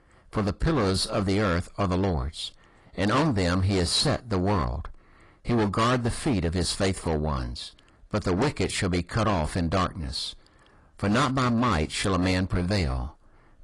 For the pillars of the earth are the Lord's, and on them he has set the world. He will guard the feet of his faithful ones, but the wicked shall be cut off in darkness. For not by might shall a man prevail.